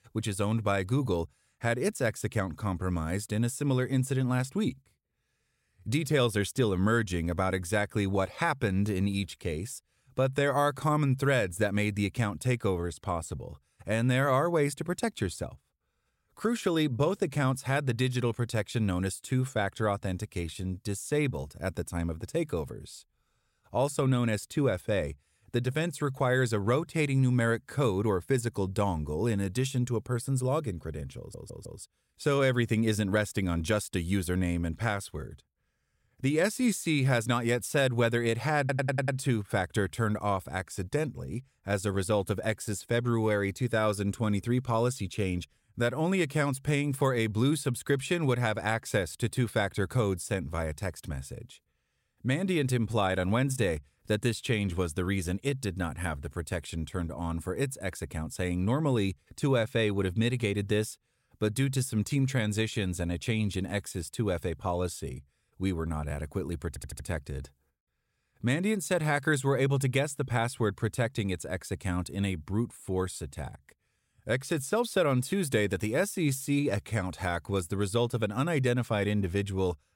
which is owned by Google, had its ex account compromised in a similar incident last week. Details are still emerging about exactly what happened in each case, but there are common threads that made the account takeovers possible, and there are ways to protect yourself. Crucially, both accounts had the digital protection known as two factor authentication disabled at the time of the takeovers. Also known as 2FA, the defense requires a rotating numeric code or physical dongle in addition to a person's login credentials, so everything isn't resting on just a username and password. The SEC has not yet said whether it had two factor turned off accidentally as a result of X's February 2023 policy change. That only accounts paying for a blue subscription would have access to two factor codes sent via text message. Mandiant implied on Wednesday that this change was the reason it did not have the protection turned on for its X account, saying normally 2FA would have mitigated this, but due to some team transitions and a change in X's 2FA policy, we were not adequately protected. Mandiant said hackers were able to guess the password protecting its X account in a brute force attack. X itself said on Tuesday that the SEC account hack was the result of an unidentified individual